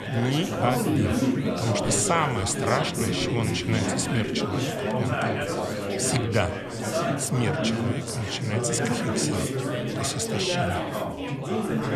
Ни один. Потому что самое страшное, с чего начинается смерть человека при онкологии. Всегда. Смерть человека начинается с кахексии. то есть истощение.